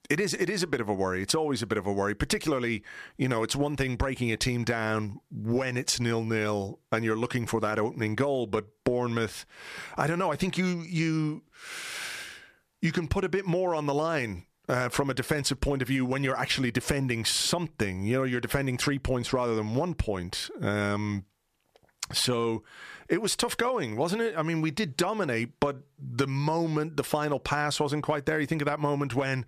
It is. It is a bit of a worry. It's always a bit of a worry, particularly you know. It's one thing breaking a team down when it's nil nil and you're looking for that opening goal, but Bournemouth, I don't know. I think you you you can put a bit more on the line uh, from a defensive point of view when you're actually defending something. You know, you're defending three points rather than one point. Um, so it was tough going, wasn't it? I mean, we did dominate, but the moment the final pass wasn't quite there. You think of that moment when.